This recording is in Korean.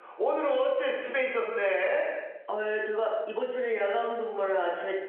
오늘은 어째 집에 있었네. 아, 제가 이번 주는 야간 근무라 아침에